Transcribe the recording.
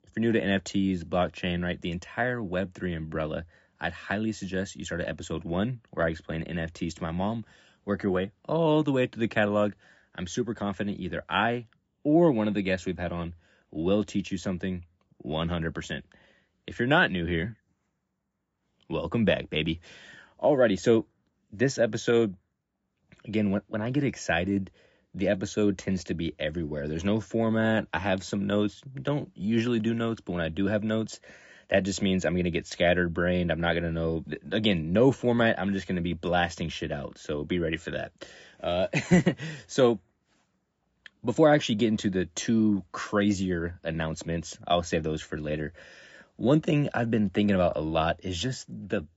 if you're new to nfts blockchain right the entire web3 umbrella i'd highly suggest you start at episode one where i explain nfts to my mom work your way all the way to the catalog i'm super confident either i or one of the guests we've had on will teach you something 100% if you're not new here welcome back baby alrighty so this episode again when, when i get excited the episode tends to be everywhere there's no format i have some notes don't usually do notes but when i do have notes that just means i'm gonna get scattered brained i'm not gonna know again no format i'm just gonna be blasting shit out so be ready for that uh, so before i actually get into the two crazier announcements i'll save those for later one thing I've been thinking about a lot is just the